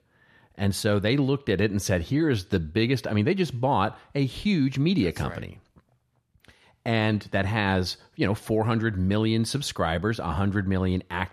And so they looked at it and said, here is the biggest. I mean, they just bought a huge media That's company. Right. And that has, you know, 400 million subscribers, 100 million